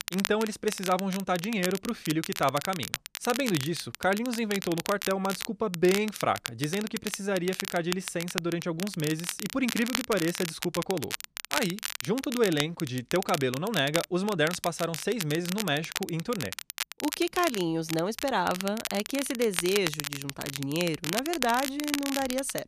então eles precisavam juntar dinheiro para o filho que estava a caminho. Sabendo disso, Carlinhos inventou no quartel uma desculpa bem fraca, dizendo que precisaria ficar de licença durante alguns meses e, por incrível que pareça, a desculpa colou. Aí, junto do elenco de Teu Cabelo Não Nega, os modernos passaram seis meses no México em turnê. O que Carlinhos não esperava é que esse desejo de juntar dinheiro, na verdade, não daria